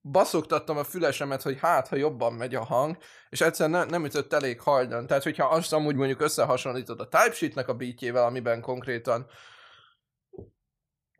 baszoktattam a fülesemet, hogy hát, ha jobban megy a hang, és egyszerűen ne, nem ütött elég hajdan. Tehát, hogyha azt amúgy mondjuk összehasonlítod a typescriptnek a bítjével, amiben konkrétan